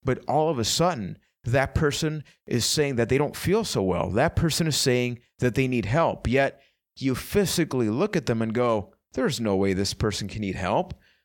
but all of a sudden, that person is saying that they don't feel so well. That person is saying that they need help. Yet you physically look at them and go, there's no way this person can need help.